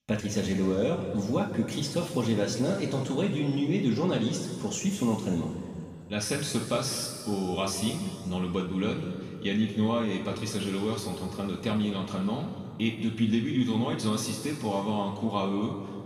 Patrice Gelower voient que Christophe Roger Vasselin est entouré d'une nuée de journalistes pour suivre son entraînement. La scène se passe au Racing, dans le bois de Boulogne. Yannick Noah et Patrice Gelower sont en train de terminer l'entraînement. Et depuis le début du tournoi, ils ont insisté pour avoir un cours à eux,